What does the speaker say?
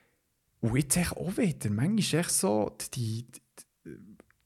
äh, oh, auch wieder. manchmal ist echt so, die, die